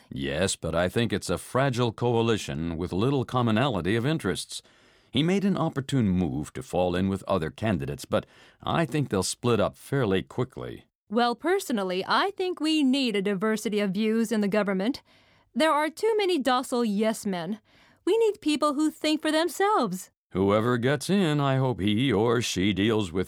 Yes, but I think it's a fragile coalition with little commonality of interests. He made an opportune move to fall in with other candidates, but I think they'll split up fairly quickly. Well, personally, I think we need a diversity of views in the government. There are too many docile yes men. We need people who think for themselves. Whoever gets in, I hope he or she deals